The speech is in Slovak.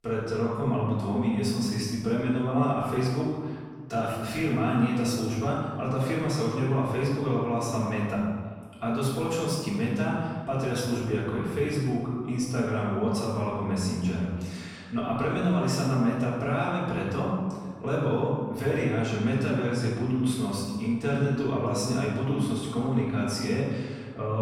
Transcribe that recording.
pred rokom alebo dvomi, nie som si istý, premenovala a Facebook, tá firma, nie je tá služba, ale tá firma sa už nevolá Facebook, ale volá sa Meta. A do spoločnosti Meta patria služby ako je Facebook, Instagram, Whatsapp alebo Messenger. No a premenovali sa na Meta práve preto, lebo veria, že metaverse je budúcnosť internetu a vlastne aj budúcnosť komunikácie. E,